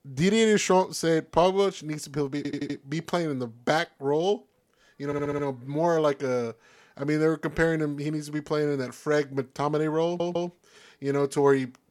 Didier Duchamp said Pablo needs to be, be playing in the back role, you know, more like a. I mean, they were comparing him. He needs to be playing in that Freg role, you know, to where he